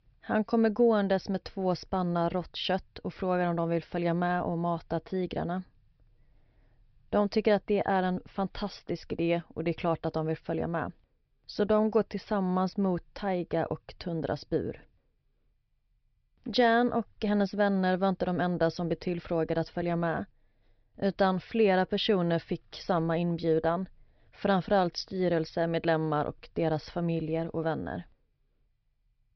Han kommer gåendes med två spannar rått och frågar om de vill följa med och mata tigrarna. De tycker att det är en fantastisk idé och det är klart att de vill följa med. Så de går tillsammans mot Taiga och Tundras bur. Jan och hennes vänner var inte de enda som blev tillfrågade att följa med utan flera personer fick samma inbjudan. framförallt styrelsemedlemmar och deras familjer och vänner.